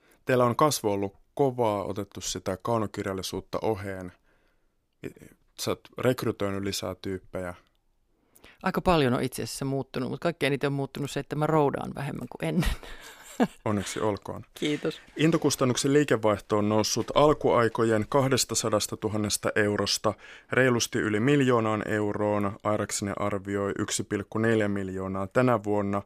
Teillä on kasvu ollut kovaa, otettu sitä kaunokirjallisuutta oheen. Sä oot rekrytoinut lisää tyyppejä. Aika paljon on itse asiassa muuttunut, mutta kaikkein eniten on muuttunut se, että mä roudaan vähemmän kuin ennen. Onneksi olkoon. Kiitos. Intokustannuksen liikevaihto on noussut alkuaikojen 200 000 eurosta reilusti yli miljoonaan euroon. Airaksinen arvioi 1,4 miljoonaa tänä vuonna.